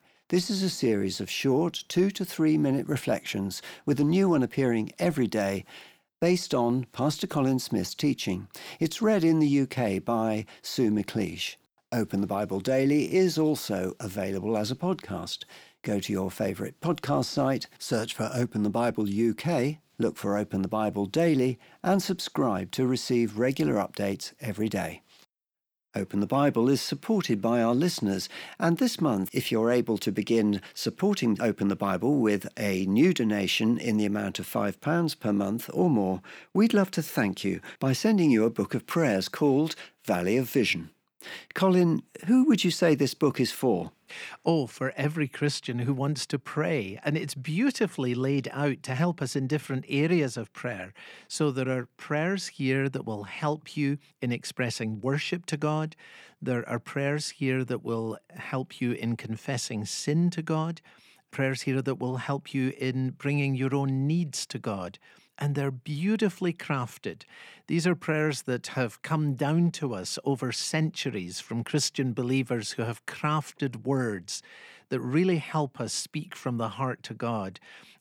This is a series of short two-to-three minute reflections, with a new one appearing every day, based on Pastor Colin Smith's teaching. It's read in the UK by Sue McCleish. Open the Bible Daily is also available as a podcast. Go to your favourite podcast site, search for Open the Bible UK, look for Open the Bible daily, and subscribe to receive regular updates every day. Open the Bible is supported by our listeners, and this month, if you're able to begin supporting Open the Bible with a new donation in the amount of £5 per month or more, we'd love to thank you by sending you a book of prayers called Valley of Vision. Colin, who would you say this book is for? Oh, for every Christian who wants to pray. And it's beautifully laid out to help us in different areas of prayer. So there are prayers here that will help you in expressing worship to God. There are prayers here that will help you in confessing sin to God. Prayers here that will help you in bringing your own needs to God. And they're beautifully crafted. These are prayers that have come down to us over centuries from Christian believers who have crafted words that really help us speak from the heart to God.